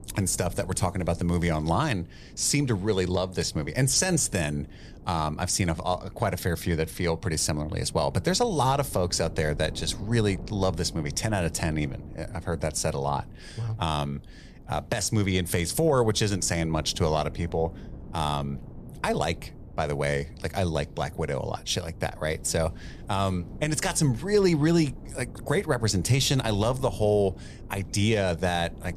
And stuff that we're talking about the movie online seem to really love this movie. And since then, um, I've seen a, a, quite a fair few that feel pretty similarly as well. But there's a lot of folks out there that just really love this movie 10 out of 10, even. I've heard that said a lot. Wow. Um, uh, best movie in phase four, which isn't saying much to a lot of people. Um, I like by the way, like I like Black Widow a lot, shit like that, right? So, um, and it's got some really, really like great representation. I love the whole idea that